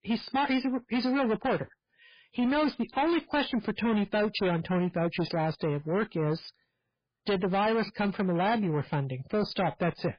he's smart. He's a, he's a real reporter. He knows the only question for Tony Fauci on Tony Fauci's last day of work is Did the virus come from a lab you were funding? Full stop. That's it.